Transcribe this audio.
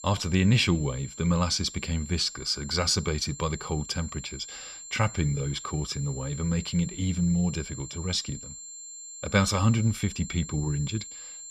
After the initial wave, the molasses became viscous, exacerbated by the cold temperatures, trapping those caught in the wave and making it even more difficult to rescue them. About 150 people were injured,